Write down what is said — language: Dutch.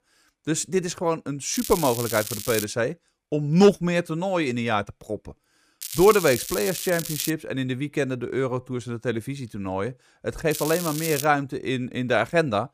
Dus dit is gewoon een super mogelijkheid voor de PDC. om nog meer toernooien in een jaar te proppen. Door de week's Players Championships. en in de weekenden de Eurotours en de televisietoernooien. Het geeft alleen maar meer ruimte in, in de agenda.